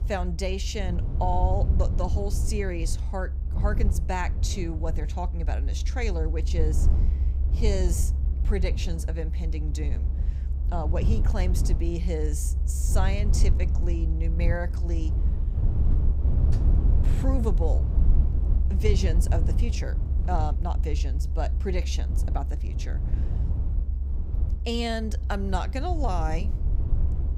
foundation all the whole series harkens back to what they're talking about in this trailer which is his predictions of impending doom uh, what he claims to be his scientifically numerically provable visions of the future uh, not visions, but predictions about the future. And I'm not gonna lie.